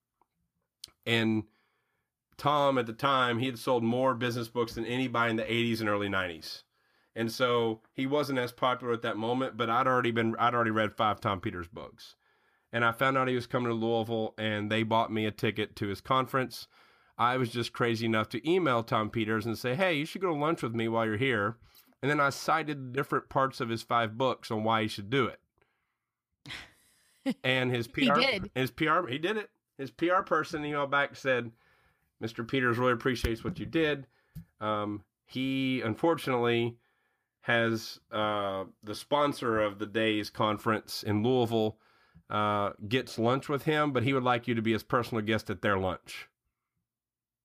and Tom at the time, he had sold more business books than anybody in the eighties and early nineties. And so he wasn't as popular at that moment, but I'd already been I'd already read five Tom Peters books. And I found out he was coming to Louisville and they bought me a ticket to his conference. I was just crazy enough to email Tom Peters and say, Hey, you should go to lunch with me while you're here. And then I cited different parts of his five books on why he should do it. And his PR, he, did. His PR he did it. His PR person emailed back said, Mr. Peters really appreciates what you did. Um, he unfortunately has uh, the sponsor of the day's conference in Louisville uh, gets lunch with him, but he would like you to be his personal guest at their lunch.